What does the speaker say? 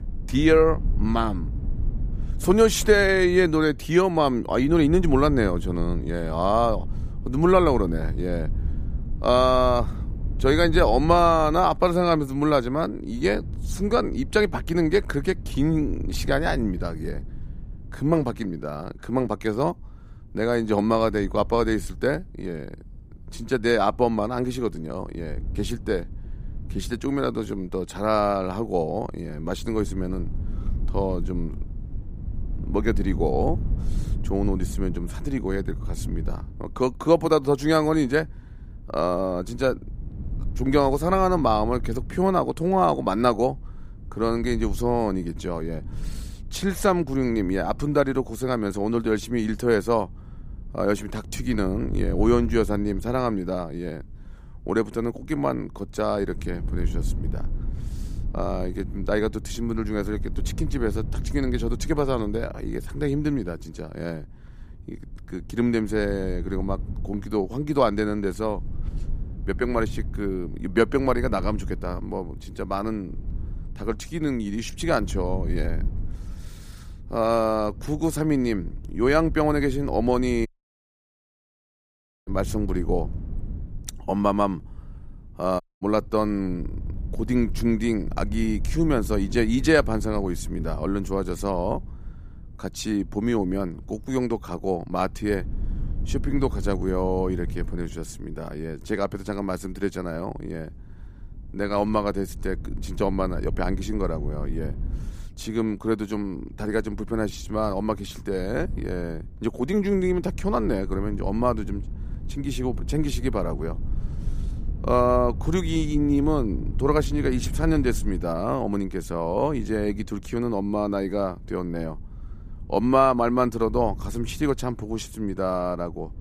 Dear Mom. 소녀시대의 노래 디어맘 아이 노래 있는지 몰랐네요 저는 예아 눈물 날라 그러네 예아 저희가 이제 엄마나 아빠를 생각하면서 눈물 나지만 이게 순간 입장이 바뀌는 게 그렇게 긴 시간이 아닙니다 예. 금방 바뀝니다 금방 바뀌어서 내가 이제 엄마가 돼 있고 아빠가 돼 있을 때예 진짜 내 아빠 엄마는 안 계시거든요 예 계실 때 계실 때 조금이라도 좀더잘 하고 예 맛있는 거 있으면은 더좀 먹여드리고 좋은 옷 있으면 좀 사드리고 해야 될것 같습니다 어, 그, 그것보다도 더 중요한 건 이제 어 진짜 존경하고 사랑하는 마음을 계속 표현하고 통화하고 만나고 그런 게 이제 우선이겠죠 예. 7396님 예. 아픈 다리로 고생하면서 오늘도 열심히 일터에서 어, 열심히 닭튀기는 예. 오연주 여사님 사랑합니다 예. 올해부터는 꽃길만 걷자 이렇게 보내주셨습니다 아 이게 나이가 또 드신 분들 중에서 이렇게 또 치킨집에서 닭 튀기는 게 저도 튀겨봐서 아는데 아, 이게 상당히 힘듭니다 진짜 이 예. 그, 그 기름 냄새 그리고 막 공기도 환기도 안 되는 데서 몇백 마리씩 그 몇백 마리가 나가면 좋겠다 뭐 진짜 많은 닭을 튀기는 일이 쉽지가 않죠. 예. 아 구구삼이님 요양병원에 계신 어머니 말썽 부리고 엄마맘 아, 몰랐던 고딩 중딩 아기 키우면서 이제 이제야 반성하고 있습니다. 얼른 좋아져서 같이 봄이 오면 꽃구경도 가고 마트에 쇼핑도 가자고요 이렇게 보내주셨습니다. 예 제가 앞에서 잠깐 말씀드렸잖아요. 예 내가 엄마가 됐을 때 진짜 엄마 옆에 안 계신 거라고요. 예 지금 그래도 좀 다리가 좀 불편하시지만 엄마 계실 때예 이제 고딩 중딩이면 다 켜놨네. 그러면 이제 엄마도 좀 챙기시고 챙기시기바라고요 어구류이 님은 돌아가시니까 24년 됐습니다. 어머님께서 이제 아기 둘 키우는 엄마 나이가 되었네요. 엄마 말만 들어도 가슴 시리고 참 보고 싶습니다라고